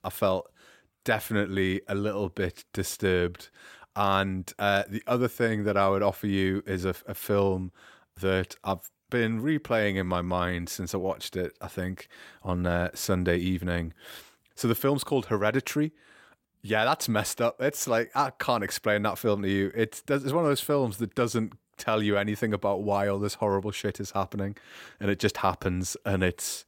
I felt Definitely a little bit disturbed. And uh, the other thing that I would offer you is a, a film that I've been replaying in my mind since I watched it, I think, on uh, Sunday evening. So the film's called Hereditary. Yeah, that's messed up. It's like, I can't explain that film to you. It's, it's one of those films that doesn't tell you anything about why all this horrible shit is happening. And it just happens and it's.